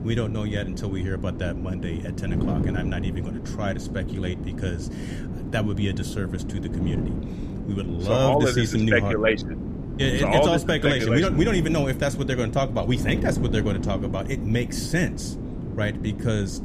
We don't know yet until we hear about that Monday at ten o'clock. And I'm not even going to try to speculate because that would be a disservice to the community. We would love so to of see this some is new speculation. So it, it, it's all, all this speculation. Is speculation. We don't we don't even know if that's what they're going to talk about. We think that's what they're going to talk about. It makes sense, right? Because.